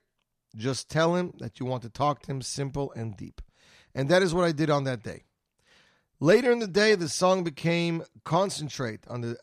Just tell him that you want to talk to him, simple and deep. And that is what I did on that day. Later in the day, the song became concentrate on the